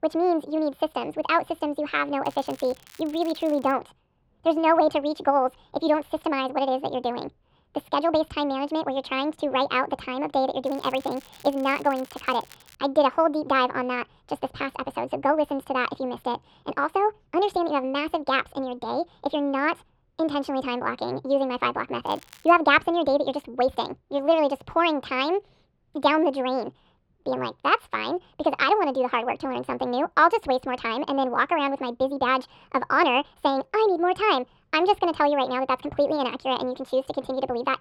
which means you need systems. Without systems, you have no efficiency. You really, truly don't. There's no way to reach goals if you don't systemize what it is that you're doing. The schedule based time management, where you're trying to write out the time of day that you're doing everything, is not going to cut it. I did a whole deep dive on that just this past episode. So go listen to that if you missed it. And also, Understand that you have massive gaps in your day if you're not intentionally time blocking using my five block method. You have gaps in your day that you're just wasting. You're literally just pouring time down the drain, being like, that's fine, because I don't want to do the hard work to learn something new. I'll just waste more time and then walk around with my busy badge of honor saying, I need more time. I'm just going to tell you right now that that's completely inaccurate and you can choose to continue to believe that